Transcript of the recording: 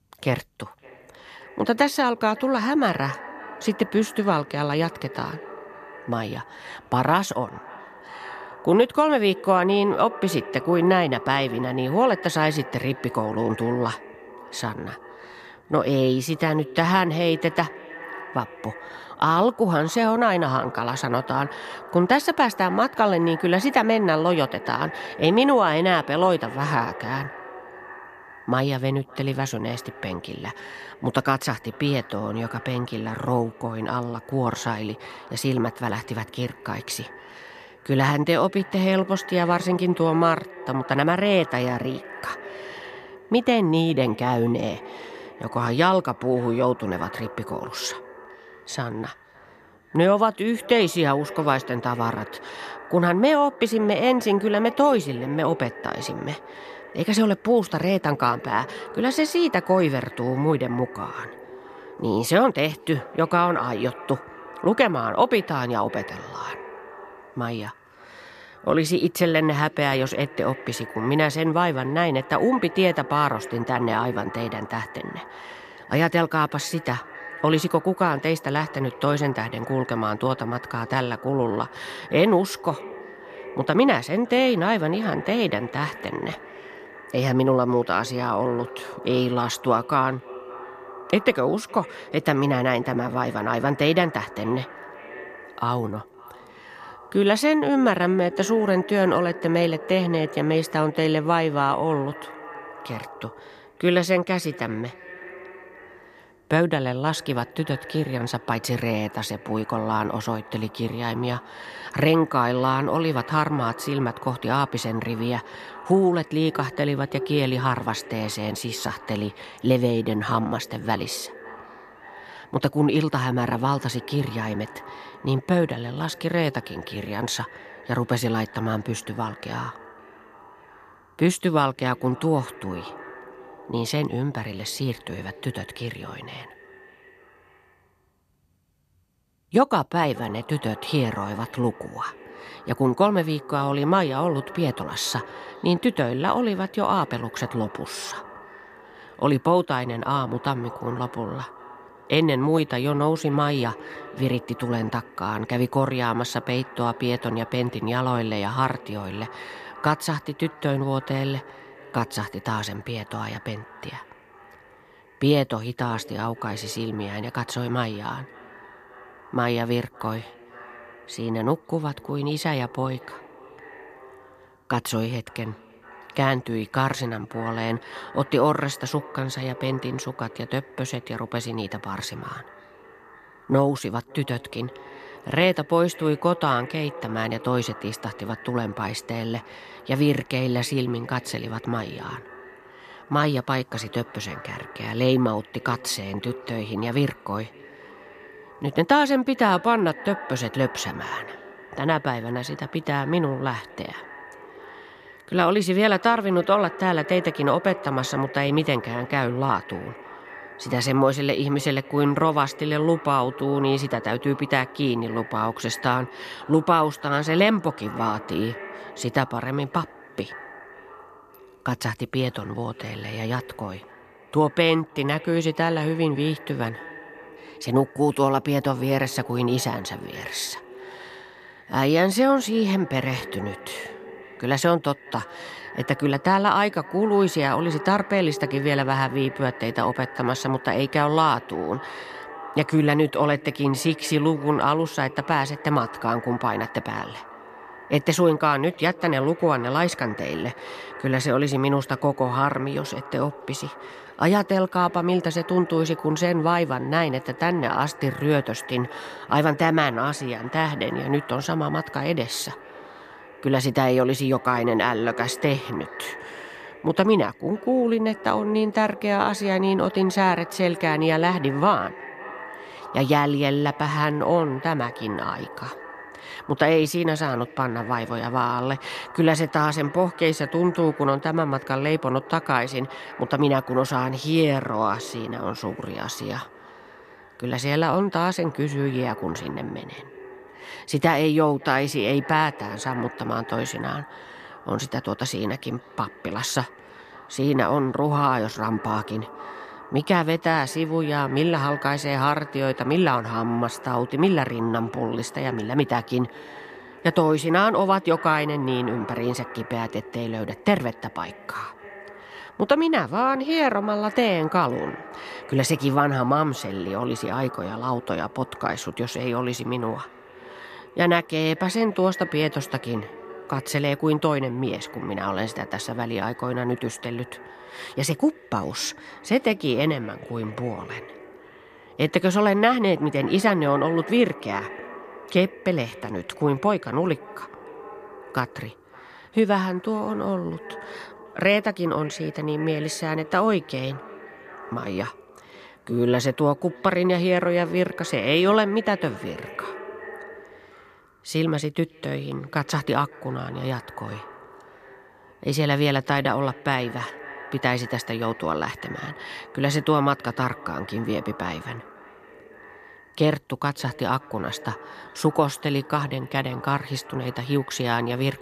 Kerttu. Mutta tässä alkaa tulla hämärä. Sitten pystyvalkealla jatketaan. Maija. Paras on. Kun nyt kolme viikkoa niin oppisitte kuin näinä päivinä, niin huoletta saisitte rippikouluun tulla. Sanna. No ei sitä nyt tähän heitetä. Vappu, alkuhan se on aina hankala, sanotaan. Kun tässä päästään matkalle, niin kyllä sitä mennään lojotetaan. Ei minua enää peloita vähääkään. Maija venytteli väsyneesti penkillä, mutta katsahti pietoon, joka penkillä roukoin alla kuorsaili ja silmät välähtivät kirkkaiksi. Kyllähän te opitte helposti ja varsinkin tuo Martta, mutta nämä Reeta ja Riikka. Miten niiden käynee, jokohan jalkapuuhun joutunevat rippikoulussa? Sanna. Ne ovat yhteisiä uskovaisten tavarat. Kunhan me oppisimme ensin, kyllä me toisillemme opettaisimme. Eikä se ole puusta reetankaan pää. Kyllä se siitä koivertuu muiden mukaan. Niin se on tehty, joka on aiottu. Lukemaan opitaan ja opetellaan. Maija. Olisi itsellenne häpeää, jos ette oppisi, kun minä sen vaivan näin, että umpi tietä paarostin tänne aivan teidän tähtenne. Ajatelkaapas sitä, Olisiko kukaan teistä lähtenyt toisen tähden kulkemaan tuota matkaa tällä kululla en usko mutta minä sen tein aivan ihan teidän tähtenne eihän minulla muuta asiaa ollut ei lastuakaan ettekö usko että minä näin tämän vaivan aivan teidän tähtenne auno kyllä sen ymmärrämme että suuren työn olette meille tehneet ja meistä on teille vaivaa ollut kerttu kyllä sen käsitämme Pöydälle laskivat tytöt kirjansa, paitsi se puikollaan osoitteli kirjaimia. Renkaillaan olivat harmaat silmät kohti aapisen riviä. Huulet liikahtelivat ja kieli harvasteeseen sissahteli leveiden hammasten välissä. Mutta kun iltahämärä valtasi kirjaimet, niin pöydälle laski Reetakin kirjansa ja rupesi laittamaan pystyvalkeaa. Pystyvalkea kun tuohtui niin sen ympärille siirtyivät tytöt kirjoineen. Joka päivä ne tytöt hieroivat lukua. Ja kun kolme viikkoa oli Maija ollut Pietolassa, niin tytöillä olivat jo aapelukset lopussa. Oli poutainen aamu tammikuun lopulla. Ennen muita jo nousi Maija, viritti tulen takkaan, kävi korjaamassa peittoa Pieton ja Pentin jaloille ja hartioille, katsahti tyttöin vuoteelle katsahti taasen Pietoa ja Penttiä. Pieto hitaasti aukaisi silmiään ja katsoi Maijaan. Maija virkkoi. Siinä nukkuvat kuin isä ja poika. Katsoi hetken. Kääntyi karsinan puoleen, otti orresta sukkansa ja pentin sukat ja töppöset ja rupesi niitä parsimaan. Nousivat tytötkin, Reeta poistui kotaan keittämään ja toiset istahtivat tulenpaisteelle ja virkeillä silmin katselivat Maijaan. Maija paikkasi töppösen kärkeä, leimautti katseen tyttöihin ja virkkoi. Nyt ne taasen pitää panna töppöset löpsämään. Tänä päivänä sitä pitää minun lähteä. Kyllä olisi vielä tarvinnut olla täällä teitäkin opettamassa, mutta ei mitenkään käy laatuun sitä semmoiselle ihmiselle kuin rovastille lupautuu, niin sitä täytyy pitää kiinni lupauksestaan. Lupaustaan se lempokin vaatii, sitä paremmin pappi. Katsahti Pieton vuoteelle ja jatkoi. Tuo pentti näkyisi tällä hyvin viihtyvän. Se nukkuu tuolla Pieton vieressä kuin isänsä vieressä. Äijän se on siihen perehtynyt. Kyllä se on totta, että kyllä täällä aika kuluisia olisi tarpeellistakin vielä vähän viipyötteitä opettamassa, mutta eikä käy laatuun. Ja kyllä nyt olettekin siksi luvun alussa, että pääsette matkaan, kun painatte päälle. Ette suinkaan nyt jättäne lukuanne laiskanteille. Kyllä se olisi minusta koko harmi, jos ette oppisi. Ajatelkaapa, miltä se tuntuisi, kun sen vaivan näin, että tänne asti ryötöstin aivan tämän asian tähden ja nyt on sama matka edessä. Kyllä sitä ei olisi jokainen ällökäs tehnyt. Mutta minä kun kuulin, että on niin tärkeä asia, niin otin sääret selkääni ja lähdin vaan. Ja jäljelläpä hän on tämäkin aika. Mutta ei siinä saanut panna vaivoja vaalle. Kyllä se taas sen pohkeissa tuntuu, kun on tämän matkan leiponut takaisin, mutta minä kun osaan hieroa, siinä on suuri asia. Kyllä siellä on taas sen kysyjiä, kun sinne menen sitä ei joutaisi, ei päätään sammuttamaan toisinaan. On sitä tuota siinäkin pappilassa. Siinä on ruhaa, jos rampaakin. Mikä vetää sivuja, millä halkaisee hartioita, millä on hammastauti, millä rinnanpullista ja millä mitäkin. Ja toisinaan ovat jokainen niin ympäriinsä kipeät, ettei löydä tervettä paikkaa. Mutta minä vaan hieromalla teen kalun. Kyllä sekin vanha mamselli olisi aikoja lautoja potkaissut, jos ei olisi minua. Ja näkeepä sen tuosta pietostakin. Katselee kuin toinen mies, kun minä olen sitä tässä väliaikoina nytystellyt. Ja se kuppaus, se teki enemmän kuin puolen. Ettäkös olen nähneet, miten isänne on ollut virkeä, keppelehtänyt kuin poikan ulikka. Katri, hyvähän tuo on ollut. Reetakin on siitä niin mielissään, että oikein. Maija, kyllä se tuo kupparin ja hierojen virka, se ei ole mitätön virka. Silmäsi tyttöihin, katsahti akkunaan ja jatkoi. Ei siellä vielä taida olla päivä. Pitäisi tästä joutua lähtemään. Kyllä se tuo matka tarkkaankin viepi päivän. Kerttu katsahti akkunasta, sukosteli kahden käden karhistuneita hiuksiaan ja